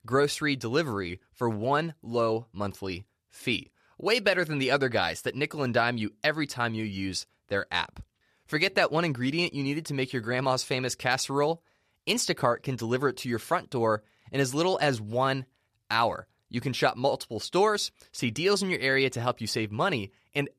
grocery delivery for one low monthly fee. Way better than the other guys that nickel and dime you every time you use their app. Forget that one ingredient you needed to make your grandma's famous casserole. Instacart can deliver it to your front door in as little as one hour. You can shop multiple stores, see deals in your area to help you save money, and